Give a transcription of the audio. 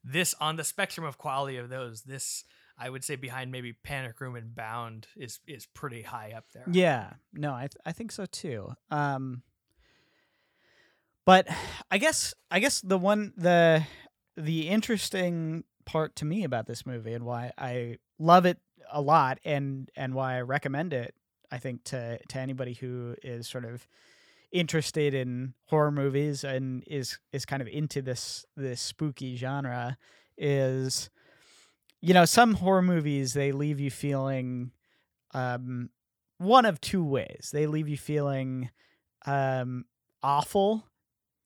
this on the spectrum of quality of those this i would say behind maybe panic room and bound is is pretty high up there. Yeah. I no, I, th- I think so too. Um but i guess i guess the one the the interesting part to me about this movie and why I love it a lot and and why I recommend it, I think to, to anybody who is sort of interested in horror movies and is, is kind of into this this spooky genre is, you know, some horror movies they leave you feeling um, one of two ways. They leave you feeling um, awful